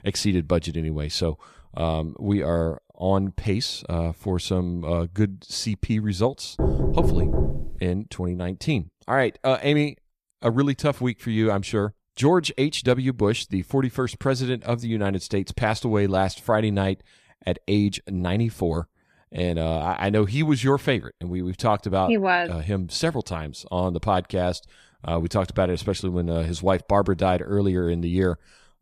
exceeded budget anyway. So, um, we are on pace, uh, for some, uh, good CP results, hopefully in 2019. All right. Uh, Amy, a really tough week for you. I'm sure George H.W. Bush, the 41st president of the United States passed away last Friday night at age 94. And uh, I know he was your favorite, and we have talked about was. Uh, him several times on the podcast. Uh, we talked about it, especially when uh, his wife Barbara died earlier in the year.